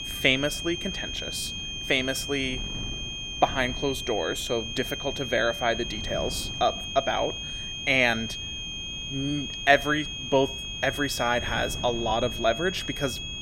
famously contentious, famously behind closed doors, so difficult to verify the details of, about, and every both every side has a lot of leverage because.